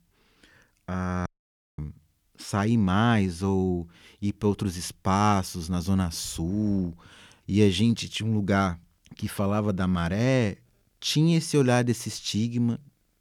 a sair mais ou ir para outros espaços na zona sul e a gente tinha um lugar que falava da maré tinha esse olhar desse estigma,